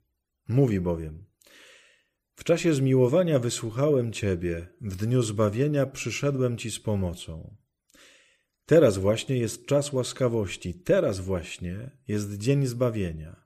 Mówi bowiem: W czasie zmiłowania wysłuchałem Ciebie, w dniu zbawienia przyszedłem Ci z pomocą. Teraz właśnie jest czas łaskawości, teraz właśnie jest dzień zbawienia.